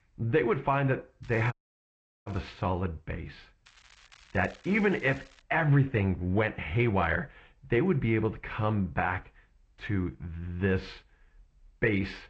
they would find that they have a solid base. That even if everything went haywire, they would be able to come back to this base